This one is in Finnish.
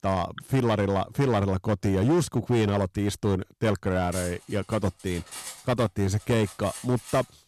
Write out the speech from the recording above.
fillarilla, fillarilla, kotiin, ja just kun Queen aloitti, istuin telkkariääreen, ja, ja katsottiin, katsottiin, se keikka, mutta